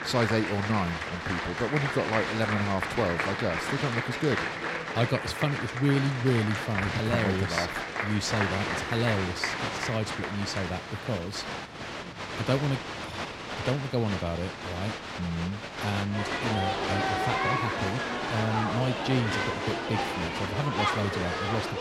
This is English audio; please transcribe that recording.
size eight or nine on people but when you've got like 11 and a half 12s like us they don't look as good i got it's funny it's really really funny hilarious can't wait to laugh. you say that it's hilarious it's side splitting you say that because i don't want to i don't want to go on about it right mm. and you know i'm fat but i'm happy um, my jeans have got a bit big for me because i haven't lost loads of weight but i've lost a